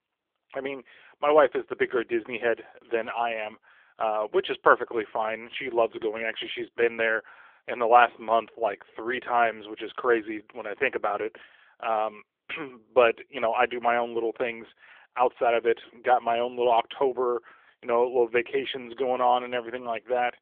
I mean, my wife is the bigger Disney head than I am, uh, which is perfectly fine. She loves going. Actually, she's been there. In the last month, like three times, which is crazy when I think about it. Um, but you know, I do my own little things outside of it. Got my own little October, you know, little vacations going on and everything like that.